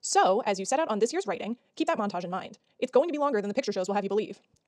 So, as you set out on this year's writing, keep that montage in mind. It's going to be longer than the picture shows will have you believe.